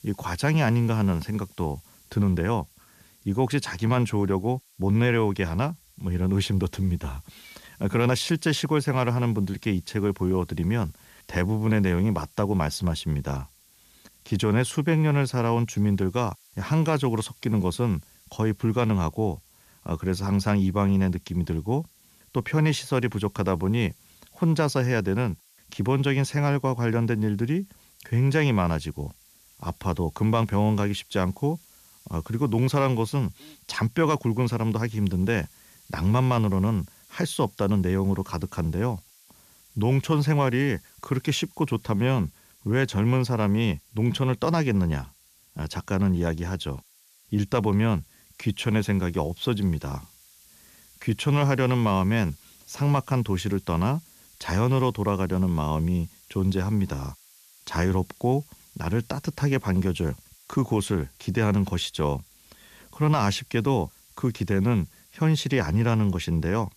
이 과장이 아닌가 하는 생각도 드는데요. 이거 혹시 자기만 좋으려고 못 내려오게 하나? 뭐 이런 의심도 듭니다. 그러나 실제 시골생활을 하는 분들께 이 책을 보여드리면 대부분의 내용이 맞다고 말씀하십니다. 기존에 수백 년을 살아온 주민들과 한가족으로 섞이는 것은 거의 불가능하고 그래서 항상 이방인의 느낌이 들고 또 편의 시설이 부족하다 보니 혼자서 해야 되는 기본적인 생활과 관련된 일들이 굉장히 많아지고 아파도 금방 병원 가기 쉽지 않고 그리고 농사란 것은 잔뼈가 굵은 사람도 하기 힘든데 낭만만으로는 할수 없다는 내용으로 가득한데요. 농촌 생활이 그렇게 쉽고 좋다면 왜 젊은 사람이 농촌을 떠나겠느냐. 작가는 이야기하죠. 읽다 보면 귀촌의 생각이 없어집니다. 귀촌을 하려는 마음엔 상막한 도시를 떠나 자연으로 돌아가려는 마음이 존재합니다. 자유롭고 나를 따뜻하게 반겨줄 그곳을 기대하는 것이죠. 그러나 아쉽게도 그 기대는 현실이 아니라는 것인데요.